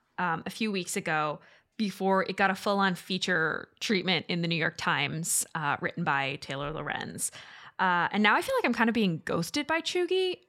a few weeks ago before it got a full-on feature treatment in the New York Times, uh, written by Taylor Lorenz. Uh, and now I feel like I'm kind of being ghosted by Chugi,